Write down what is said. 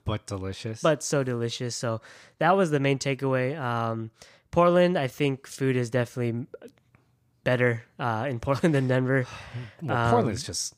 but delicious. But so delicious. So that was the main takeaway. Um, Portland, I think, food is definitely better uh, in Portland than Denver. Well, Portland's um, just